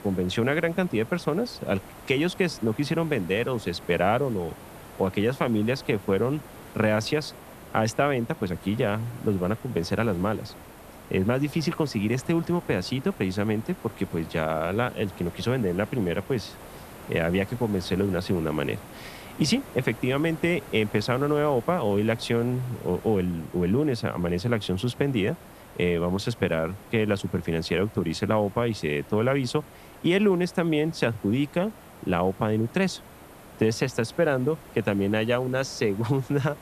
convenció a una gran cantidad de personas, aquellos que no quisieron vender o se esperaron o, o aquellas familias que fueron reacias a esta venta, pues aquí ya los van a convencer a las malas. Es más difícil conseguir este último pedacito precisamente porque pues ya la, el que no quiso vender en la primera, pues eh, había que convencerlo de una segunda manera. Y sí, efectivamente empezó una nueva OPA. Hoy la acción o, o, el, o el lunes amanece la acción suspendida. Eh, vamos a esperar que la superfinanciera autorice la OPA y se dé todo el aviso. Y el lunes también se adjudica la OPA de Nutresa. Entonces se está esperando que también haya una segunda